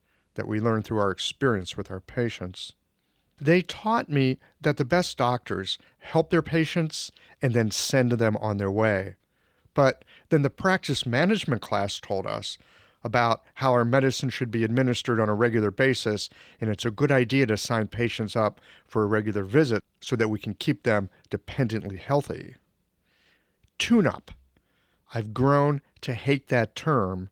that we learned through our experience with our patients. They taught me that the best doctors help their patients and then send them on their way. But then the practice management class told us about how our medicine should be administered on a regular basis and it's a good idea to sign patients up for a regular visit so that we can keep them dependently healthy. Tune up. I've grown to hate that term